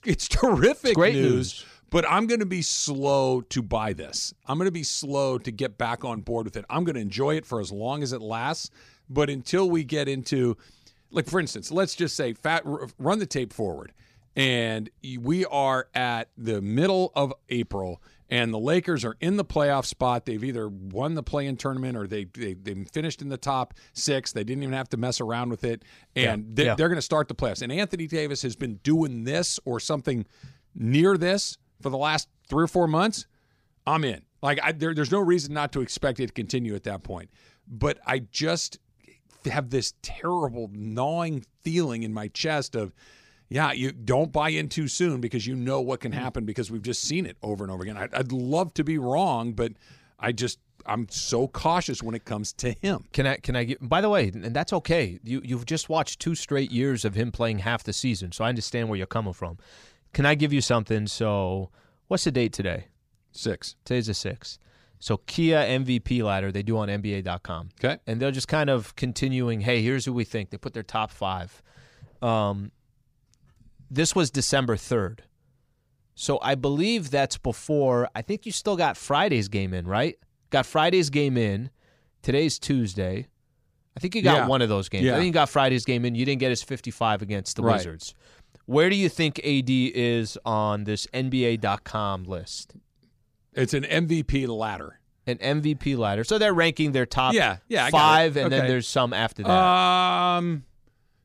it's terrific it's great news, news but i'm going to be slow to buy this i'm going to be slow to get back on board with it i'm going to enjoy it for as long as it lasts but until we get into like for instance let's just say fat run the tape forward and we are at the middle of april and the lakers are in the playoff spot they've either won the play-in tournament or they've they, they finished in the top six they didn't even have to mess around with it and yeah. They, yeah. they're going to start the playoffs and anthony davis has been doing this or something near this for the last three or four months i'm in like I, there, there's no reason not to expect it to continue at that point but i just have this terrible gnawing feeling in my chest of, yeah, you don't buy in too soon because you know what can happen because we've just seen it over and over again. I'd, I'd love to be wrong, but I just I'm so cautious when it comes to him. Can I? Can I get? By the way, and that's okay. You you've just watched two straight years of him playing half the season, so I understand where you're coming from. Can I give you something? So, what's the date today? Six. Today's a six. So, Kia MVP ladder, they do on NBA.com. Okay. And they're just kind of continuing. Hey, here's who we think. They put their top five. Um, this was December 3rd. So, I believe that's before. I think you still got Friday's game in, right? Got Friday's game in. Today's Tuesday. I think you got yeah. one of those games. I yeah. think you got Friday's game in. You didn't get his 55 against the right. Wizards. Where do you think AD is on this NBA.com list? It's an MVP ladder. An M V P ladder. So they're ranking their top yeah, yeah, five, and okay. then there's some after that. Um